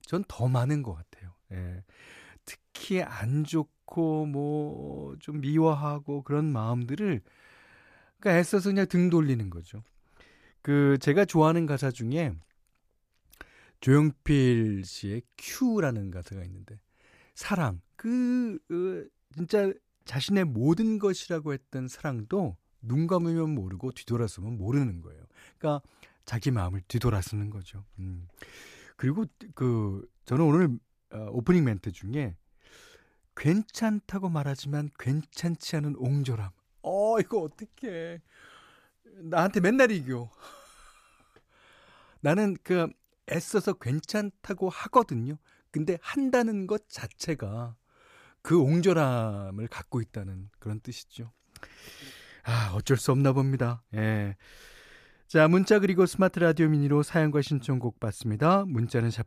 전더 많은 것 같아요. 특히 안 좋고, 뭐, 좀 미워하고 그런 마음들을 애써서 그냥 등 돌리는 거죠. 그, 제가 좋아하는 가사 중에 조영필 씨의 Q라는 가사가 있는데, 사랑. 그, 진짜 자신의 모든 것이라고 했던 사랑도 눈 감으면 모르고 뒤돌아서면 모르는 거예요. 그러니까 자기 마음을 뒤돌아서는 거죠. 음. 그리고 그 저는 오늘 오프닝 멘트 중에 괜찮다고 말하지만 괜찮지 않은 옹졸함. 어 이거 어떻게? 나한테 맨날 이겨. 나는 그 애써서 괜찮다고 하거든요. 근데 한다는 것 자체가 그 옹졸함을 갖고 있다는 그런 뜻이죠. 아, 어쩔 수 없나 봅니다. 예. 자 문자 그리고 스마트 라디오 미니로 사연과 신청곡 받습니다.